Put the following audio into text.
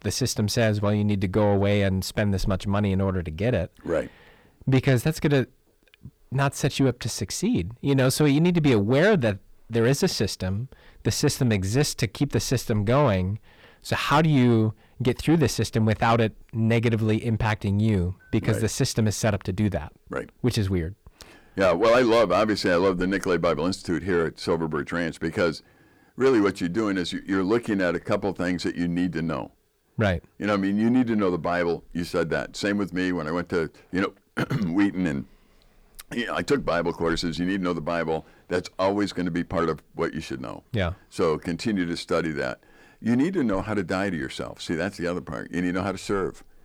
the system says well you need to go away and spend this much money in order to get it right because that's going to not set you up to succeed you know so you need to be aware that there is a system the system exists to keep the system going so how do you get through the system without it negatively impacting you because right. the system is set up to do that right which is weird yeah well i love obviously i love the nicole bible institute here at silverbridge ranch because Really, what you're doing is you're looking at a couple of things that you need to know, right? You know, what I mean, you need to know the Bible. You said that. Same with me when I went to, you know, Wheaton, and you know, I took Bible courses. You need to know the Bible. That's always going to be part of what you should know. Yeah. So continue to study that. You need to know how to die to yourself. See, that's the other part. You need to know how to serve.